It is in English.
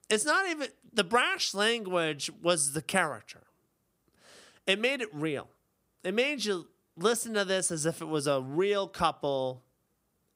It's not even the brash language was the character. It made it real. It made you listen to this as if it was a real couple,